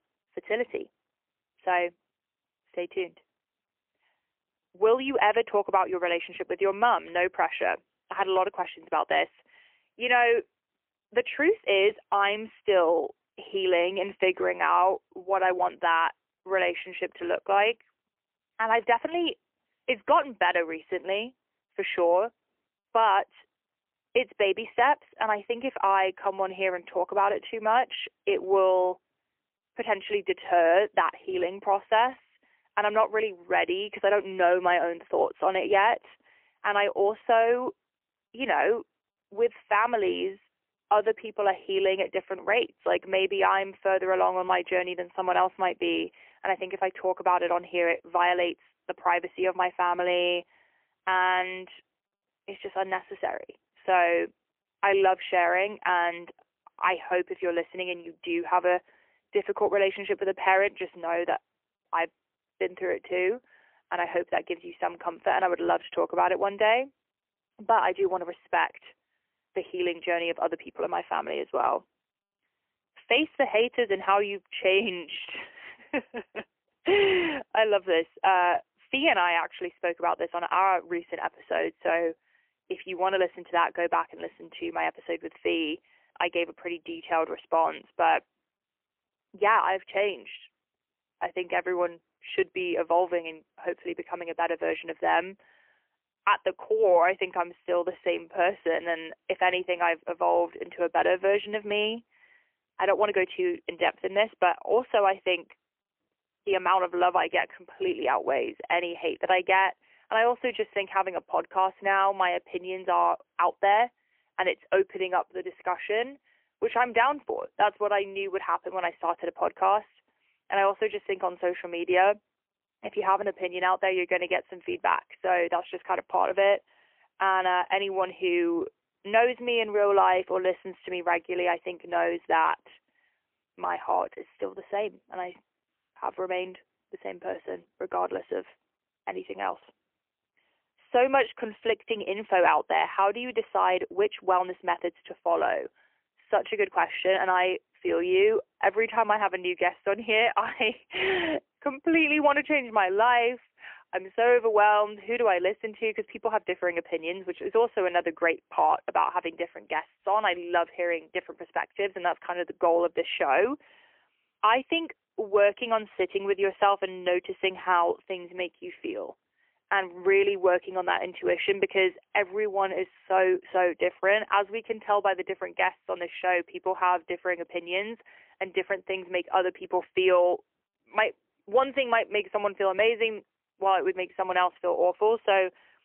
fertility. So stay tuned. Will you ever talk about your relationship with your mum? No pressure. I had a lot of questions about this. You know, the truth is, I'm still healing and figuring out what I want that relationship to look like. And I've definitely, it's gotten better recently for sure, but. It's baby steps. And I think if I come on here and talk about it too much, it will potentially deter that healing process. And I'm not really ready because I don't know my own thoughts on it yet. And I also, you know, with families, other people are healing at different rates. Like maybe I'm further along on my journey than someone else might be. And I think if I talk about it on here, it violates the privacy of my family and it's just unnecessary so i love sharing and i hope if you're listening and you do have a difficult relationship with a parent just know that i've been through it too and i hope that gives you some comfort and i would love to talk about it one day but i do want to respect the healing journey of other people in my family as well face the haters and how you've changed i love this uh fee and i actually spoke about this on our recent episode so if you want to listen to that, go back and listen to my episode with Fee. I gave a pretty detailed response, but yeah, I've changed. I think everyone should be evolving and hopefully becoming a better version of them. At the core, I think I'm still the same person, and if anything, I've evolved into a better version of me. I don't want to go too in depth in this, but also I think the amount of love I get completely outweighs any hate that I get. And I also just think having a podcast now, my opinions are out there and it's opening up the discussion, which I'm down for. That's what I knew would happen when I started a podcast. And I also just think on social media, if you have an opinion out there, you're going to get some feedback. So that's just kind of part of it. And uh, anyone who knows me in real life or listens to me regularly, I think knows that my heart is still the same and I have remained the same person regardless of anything else. So much conflicting info out there. How do you decide which wellness methods to follow? Such a good question. And I feel you. Every time I have a new guest on here, I completely want to change my life. I'm so overwhelmed. Who do I listen to? Because people have differing opinions, which is also another great part about having different guests on. I love hearing different perspectives. And that's kind of the goal of this show. I think working on sitting with yourself and noticing how things make you feel. And really, working on that intuition, because everyone is so, so different. As we can tell by the different guests on this show, people have differing opinions, and different things make other people feel might one thing might make someone feel amazing while it would make someone else feel awful. So,